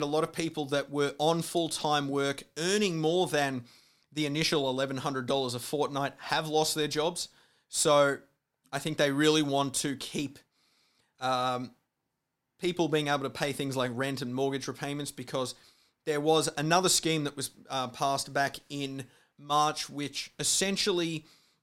a lot of people that were on full time work, earning more than the initial $1,100 a fortnight, have lost their jobs. So I think they really want to keep. Um, People being able to pay things like rent and mortgage repayments because there was another scheme that was uh, passed back in March, which essentially